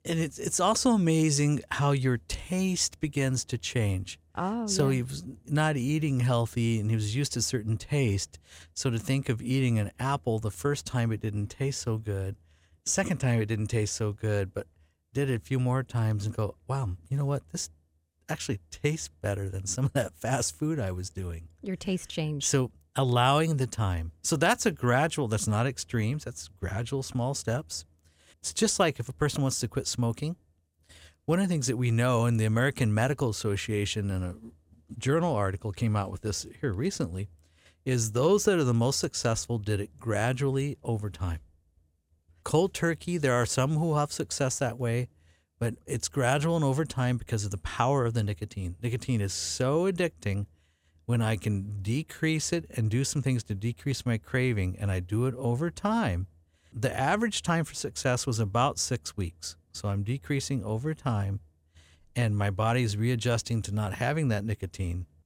And it's it's also amazing how your taste begins to change. Oh, so yeah. he was not eating healthy and he was used to certain taste. So to think of eating an apple the first time it didn't taste so good, second time it didn't taste so good, but did it a few more times and go, wow, you know what this actually tastes better than some of that fast food i was doing your taste changed so allowing the time so that's a gradual that's not extremes that's gradual small steps it's just like if a person wants to quit smoking one of the things that we know in the american medical association and a journal article came out with this here recently is those that are the most successful did it gradually over time cold turkey there are some who have success that way but it's gradual and over time because of the power of the nicotine. Nicotine is so addicting when I can decrease it and do some things to decrease my craving, and I do it over time. The average time for success was about six weeks. So I'm decreasing over time, and my body's readjusting to not having that nicotine.